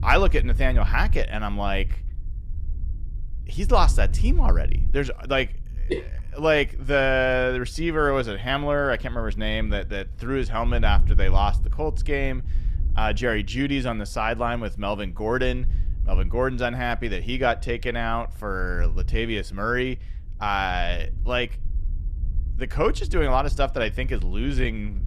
I look at Nathaniel Hackett and I'm like, he's lost that team already. There's like like the receiver, was it Hamler? I can't remember his name, that, that threw his helmet after they lost the Colts game. Uh, Jerry Judy's on the sideline with Melvin Gordon. Melvin Gordon's unhappy that he got taken out for Latavius Murray uh like the coach is doing a lot of stuff that i think is losing